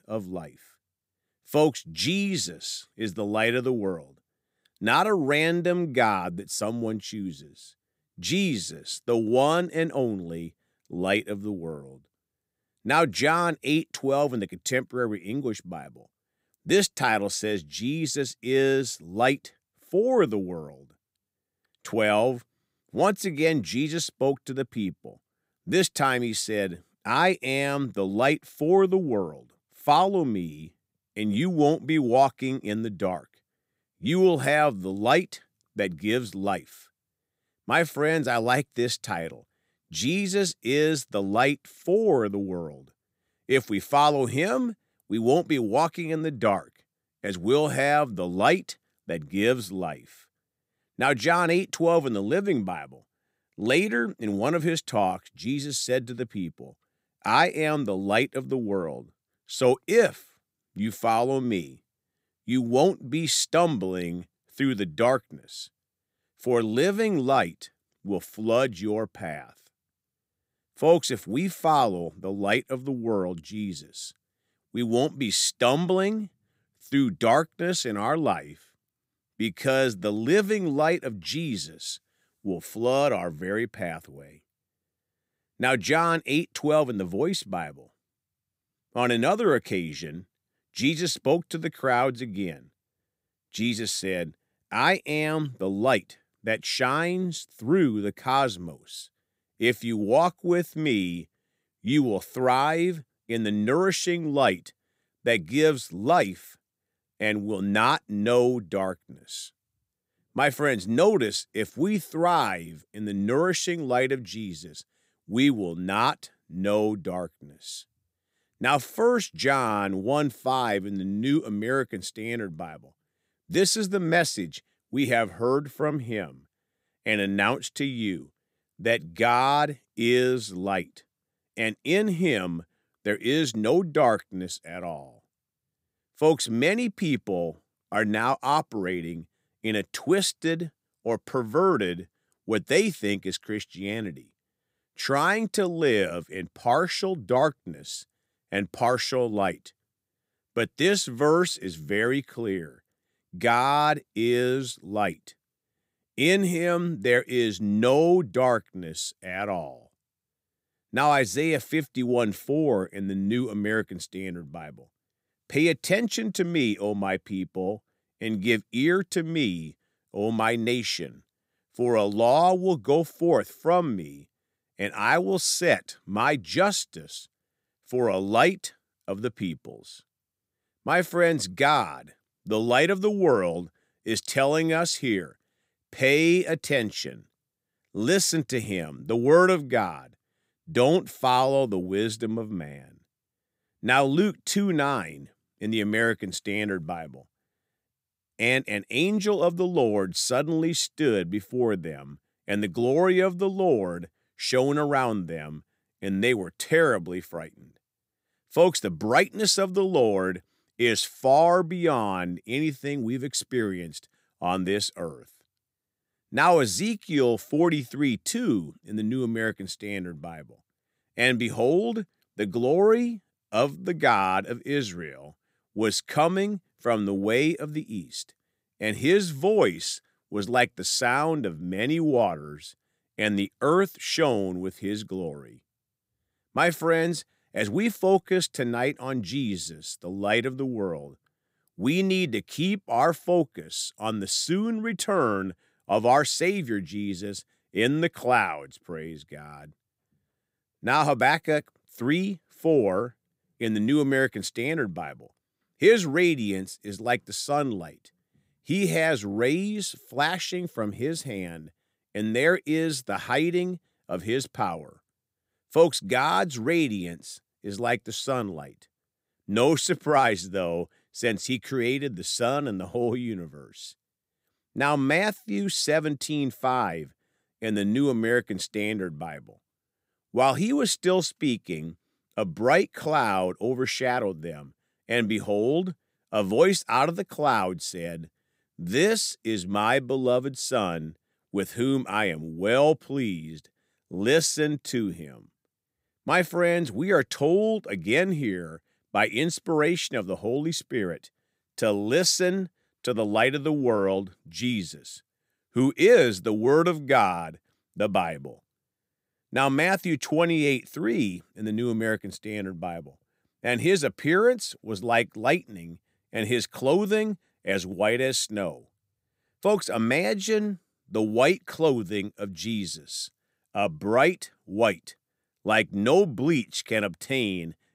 of life folks Jesus is the light of the world not a random god that someone chooses Jesus the one and only light of the world now John 8:12 in the contemporary english bible this title says Jesus is light for the world. 12. Once again, Jesus spoke to the people. This time he said, I am the light for the world. Follow me, and you won't be walking in the dark. You will have the light that gives life. My friends, I like this title Jesus is the light for the world. If we follow him, we won't be walking in the dark as we'll have the light that gives life. Now John 8:12 in the Living Bible. Later in one of his talks Jesus said to the people, "I am the light of the world. So if you follow me, you won't be stumbling through the darkness, for living light will flood your path." Folks, if we follow the light of the world, Jesus we won't be stumbling through darkness in our life because the living light of Jesus will flood our very pathway. Now John 8:12 in the Voice Bible. On another occasion, Jesus spoke to the crowds again. Jesus said, "I am the light that shines through the cosmos. If you walk with me, you will thrive. In the nourishing light that gives life and will not know darkness. My friends, notice if we thrive in the nourishing light of Jesus, we will not know darkness. Now, first 1 John 1:5 1, in the New American Standard Bible, this is the message we have heard from him and announced to you that God is light, and in him there is no darkness at all. Folks, many people are now operating in a twisted or perverted what they think is Christianity, trying to live in partial darkness and partial light. But this verse is very clear God is light. In Him, there is no darkness at all. Now, Isaiah 51:4 in the New American Standard Bible. Pay attention to me, O my people, and give ear to me, O my nation, for a law will go forth from me, and I will set my justice for a light of the peoples. My friends, God, the light of the world, is telling us here: pay attention, listen to him, the word of God. Don't follow the wisdom of man. Now, Luke 2 9 in the American Standard Bible. And an angel of the Lord suddenly stood before them, and the glory of the Lord shone around them, and they were terribly frightened. Folks, the brightness of the Lord is far beyond anything we've experienced on this earth. Now, Ezekiel 43 2 in the New American Standard Bible. And behold, the glory of the God of Israel was coming from the way of the east, and his voice was like the sound of many waters, and the earth shone with his glory. My friends, as we focus tonight on Jesus, the light of the world, we need to keep our focus on the soon return. Of our Savior Jesus in the clouds, praise God. Now, Habakkuk 3 4 in the New American Standard Bible, his radiance is like the sunlight. He has rays flashing from his hand, and there is the hiding of his power. Folks, God's radiance is like the sunlight. No surprise, though, since he created the sun and the whole universe. Now Matthew 17:5 in the New American Standard Bible. While he was still speaking, a bright cloud overshadowed them, and behold, a voice out of the cloud said, "This is my beloved son, with whom I am well pleased; listen to him." My friends, we are told again here by inspiration of the Holy Spirit to listen to the light of the world Jesus who is the word of God the Bible now Matthew 28:3 in the New American Standard Bible and his appearance was like lightning and his clothing as white as snow folks imagine the white clothing of Jesus a bright white like no bleach can obtain